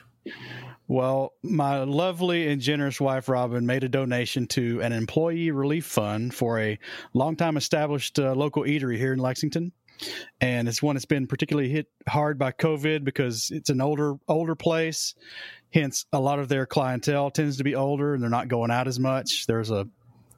Well, my lovely and generous wife, Robin, made a donation to an employee relief fund for a long-time established uh, local eatery here in Lexington, and it's one that's been particularly hit hard by COVID because it's an older, older place. Hence, a lot of their clientele tends to be older, and they're not going out as much. There's a,